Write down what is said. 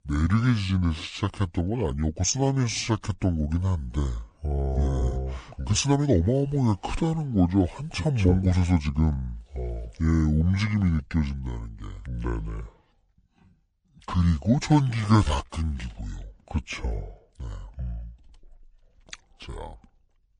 내륙의 지진에서 시작했던 건 아니었고 쓰나미에서 시작했던 거긴 한데 아, 예. 그 쓰나미가 어마어마하게 크다는 거죠. 한참 그쵸? 먼 곳에서 지금 아. 예 움직임이 느껴진다는 게. 네네. 그리고 전기가 다 끊기고요. 그렇죠. 네, 음. 자